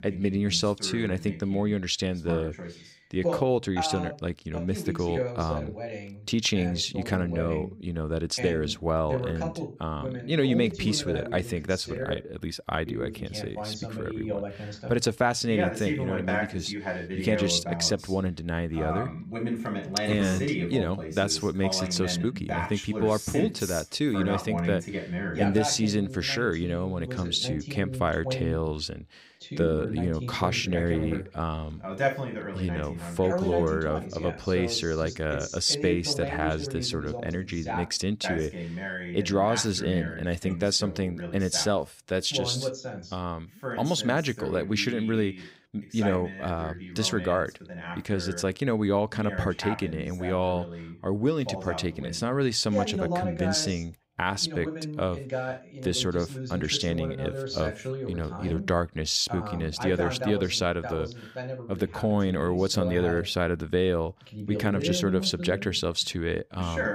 admitting yourself to. And I think the more you understand the, the occult or you're still like, you know, mythical um, teachings, you kind of know, you know, that it's there as well. And, um, you know, you make peace with it. I think that's what I, at least I do. I can't say speak for everyone, but it's a fascinating thing. You know what I mean? Because you can't just accept one and deny the other. Uh-huh. and you know that's what makes it so spooky and i think people are pulled to that too you know i think that in this season for sure you know when it comes to campfire tales and the you know cautionary um you know folklore of of a place or like a, a space that has this sort of energy mixed into it it draws us in and i think that's something in itself that's just um almost magical that we shouldn't really you know uh, disregard because it's like you know we all kind of partake in it, and we all are willing to partake in it. It's not really so much of a convincing aspect of this sort of understanding of of you know either darkness, spookiness, the other the other side of the of the coin, or what's on the other side of the veil. We kind of just sort of subject ourselves to it. Um,